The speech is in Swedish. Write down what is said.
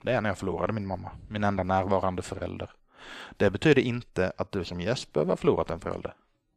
det är när jag förlorade min mamma, min enda närvarande förälder. Det betyder inte att du som gäst behöver ha förlorat en förälder.